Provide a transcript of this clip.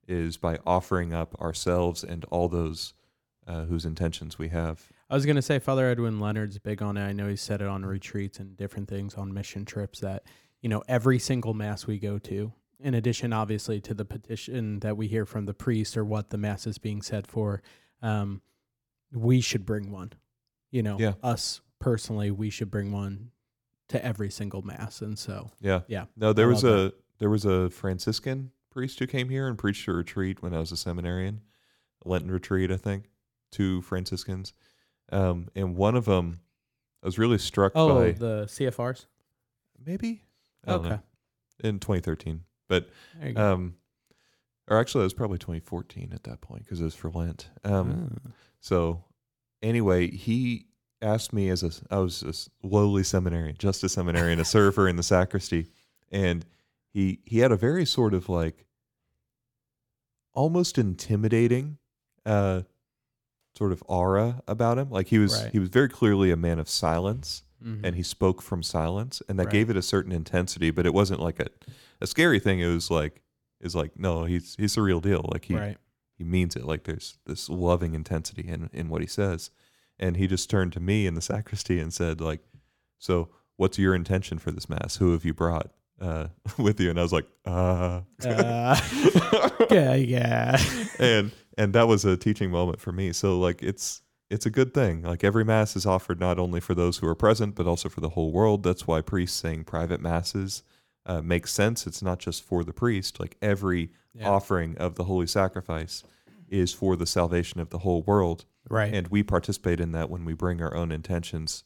is by offering up ourselves and all those uh, whose intentions we have i was going to say father edwin leonard's big on it i know he said it on retreats and different things on mission trips that you know every single mass we go to in addition obviously to the petition that we hear from the priest or what the mass is being said for um, we should bring one you know yeah. us personally we should bring one to every single mass and so yeah yeah no there was a there was a franciscan priest who came here and preached a retreat when i was a seminarian lenten retreat i think two franciscans um and one of them i was really struck oh, by the cfrs maybe I okay don't know, in 2013 but um go. or actually it was probably 2014 at that point because it was for lent um mm. so anyway he Asked me as a, I was a lowly seminary, just a seminary and a server in the sacristy. And he he had a very sort of like almost intimidating uh sort of aura about him. Like he was right. he was very clearly a man of silence mm-hmm. and he spoke from silence and that right. gave it a certain intensity, but it wasn't like a, a scary thing. It was like is like, no, he's he's the real deal. Like he right. he means it like there's this loving intensity in in what he says and he just turned to me in the sacristy and said like so what's your intention for this mass who have you brought uh, with you and i was like uh, uh yeah yeah and, and that was a teaching moment for me so like it's it's a good thing like every mass is offered not only for those who are present but also for the whole world that's why priests saying private masses uh, makes sense it's not just for the priest like every yeah. offering of the holy sacrifice is for the salvation of the whole world Right, and we participate in that when we bring our own intentions